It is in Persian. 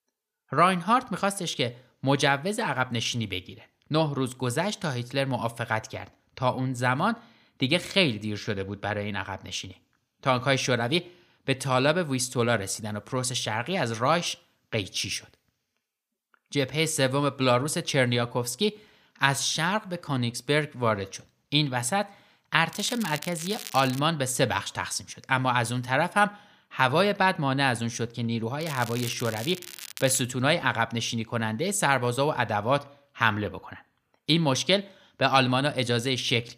راینهارت می خواستش که مجوز عقب نشینی بگیره. نه روز گذشت تا هیتلر موافقت کرد. تا اون زمان دیگه خیلی دیر شده بود برای این عقب نشینی تانک های شوروی به طالب ویستولا رسیدن و پروس شرقی از رایش قیچی شد جبهه سوم بلاروس چرنیاکوفسکی از شرق به کانیکسبرگ وارد شد این وسط ارتش مرکزی آلمان به سه بخش تقسیم شد اما از اون طرف هم هوای بد مانع از اون شد که نیروهای هوای شوروی به ستونهای عقب نشینی کننده سربازا و ادوات حمله بکنند این مشکل به آلمانا اجازه